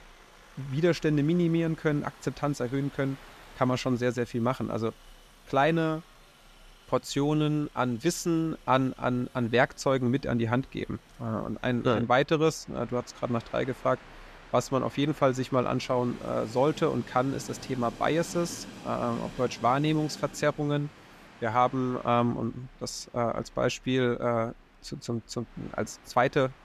Widerstände minimieren können, Akzeptanz erhöhen können, kann man schon sehr sehr viel machen. Also kleine Portionen an Wissen, an an, an Werkzeugen mit an die Hand geben. Und ein, mhm. ein weiteres, du hast gerade nach drei gefragt, was man auf jeden Fall sich mal anschauen äh, sollte und kann, ist das Thema Biases äh, auf Deutsch Wahrnehmungsverzerrungen. Wir haben ähm, und das äh, als Beispiel äh, zu, zum, zum als zweite